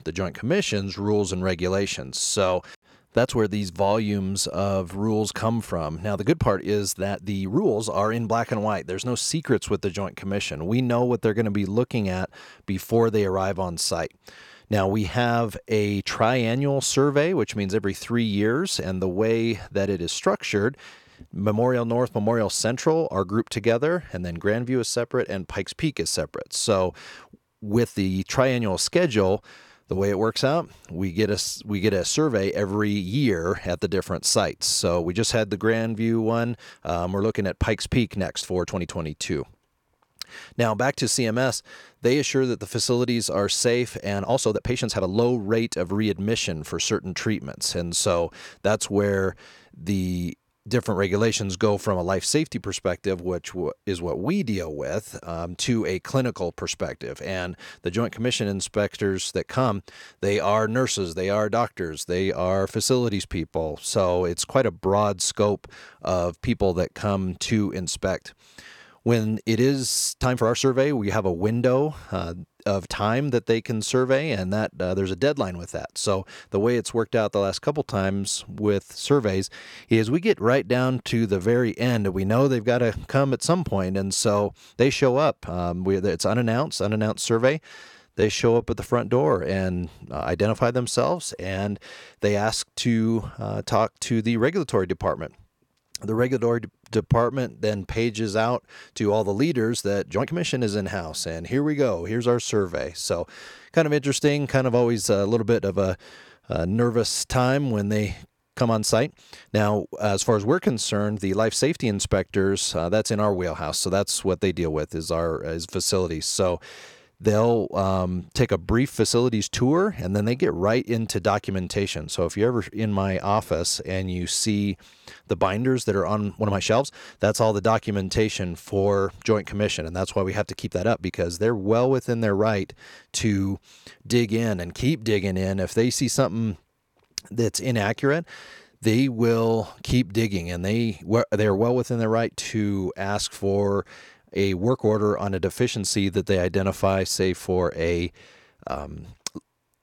the Joint Commission's rules and regulations. So that's where these volumes of rules come from. Now the good part is that the rules are in black and white. There's no secrets with the Joint Commission. We know what they're going to be looking at before they arrive on site. Now we have a triannual survey, which means every three years, and the way that it is structured. Memorial North, Memorial Central are grouped together, and then Grandview is separate, and Pikes Peak is separate. So, with the triennial schedule, the way it works out, we get a we get a survey every year at the different sites. So we just had the Grandview one. Um, we're looking at Pikes Peak next for 2022 now back to cms they assure that the facilities are safe and also that patients have a low rate of readmission for certain treatments and so that's where the different regulations go from a life safety perspective which is what we deal with um, to a clinical perspective and the joint commission inspectors that come they are nurses they are doctors they are facilities people so it's quite a broad scope of people that come to inspect when it is time for our survey we have a window uh, of time that they can survey and that uh, there's a deadline with that. So the way it's worked out the last couple times with surveys is we get right down to the very end we know they've got to come at some point and so they show up um, we, it's unannounced unannounced survey. they show up at the front door and uh, identify themselves and they ask to uh, talk to the regulatory department the regulatory department then pages out to all the leaders that joint commission is in house and here we go here's our survey so kind of interesting kind of always a little bit of a, a nervous time when they come on site now as far as we're concerned the life safety inspectors uh, that's in our wheelhouse so that's what they deal with is our is facilities so They'll um, take a brief facilities tour, and then they get right into documentation. So if you're ever in my office and you see the binders that are on one of my shelves, that's all the documentation for Joint Commission, and that's why we have to keep that up because they're well within their right to dig in and keep digging in. If they see something that's inaccurate, they will keep digging, and they they are well within their right to ask for. A work order on a deficiency that they identify, say for a um,